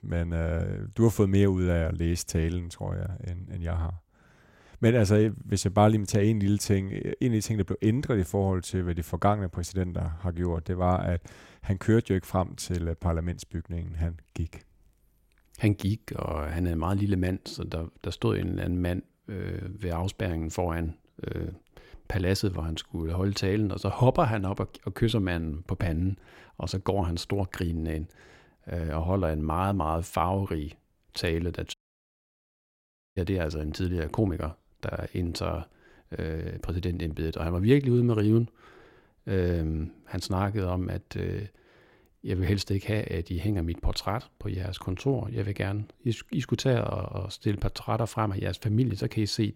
10%, men uh, du har fået mere ud af at læse talen, tror jeg, end, end jeg har. Men altså, hvis jeg bare lige tager en lille ting, en de ting, der blev ændret i forhold til, hvad de forgangne præsidenter har gjort, det var, at han kørte jo ikke frem til parlamentsbygningen. Han gik. Han gik, og han er en meget lille mand, så der, der stod en eller anden mand øh, ved afspæringen foran øh, paladset, hvor han skulle holde talen, og så hopper han op og, og kysser manden på panden, og så går han stort ind øh, og holder en meget, meget farverig tale, der tydeligt her det er altså en tidligere komiker, der indtager øh, præsidentembedet. Og han var virkelig ude med riven. Øh, han snakkede om, at øh, jeg vil helst ikke have, at I hænger mit portræt på jeres kontor. Jeg vil gerne, I, I skulle tage og, og stille portrætter frem af jeres familie, så kan I se